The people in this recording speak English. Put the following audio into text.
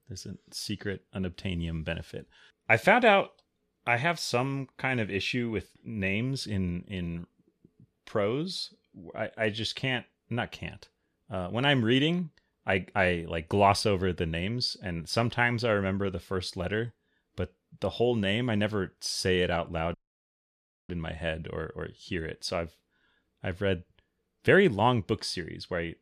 Isn't secret unobtainium benefit. I found out I have some kind of issue with names in in prose. I I just can't not can't. Uh, when I'm reading, I I like gloss over the names, and sometimes I remember the first letter, but the whole name I never say it out loud in my head or or hear it. So I've I've read very long book series where I